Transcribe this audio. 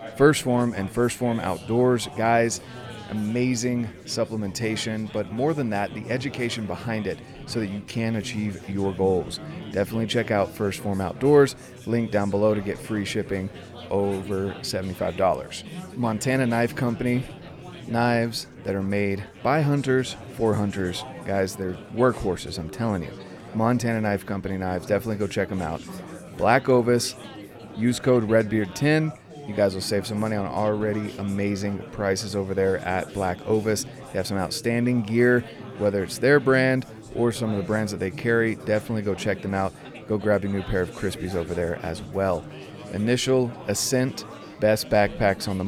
First Form and First Form Outdoors. Guys, amazing supplementation, but more than that, the education behind it so that you can achieve your goals. Definitely check out First Form Outdoors, link down below to get free shipping over $75. Montana Knife Company, knives that are made by hunters for hunters. Guys, they're workhorses, I'm telling you. Montana Knife Company knives, definitely go check them out. Black Ovis, use code Redbeard10. You guys will save some money on already amazing prices over there at Black Ovis. They have some outstanding gear, whether it's their brand or some of the brands that they carry. Definitely go check them out. Go grab your new pair of Crispies over there as well. Initial Ascent best backpacks on the